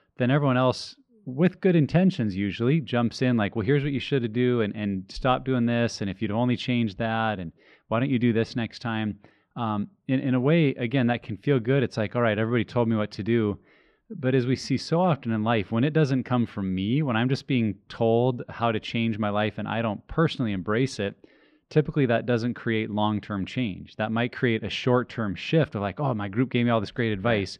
then everyone else with good intentions usually jumps in like well here's what you should have do and, and stop doing this and if you'd only changed that and why don't you do this next time um, in, in a way again that can feel good it's like all right everybody told me what to do but as we see so often in life when it doesn't come from me when i'm just being told how to change my life and i don't personally embrace it Typically, that doesn't create long term change. That might create a short term shift of like, oh, my group gave me all this great advice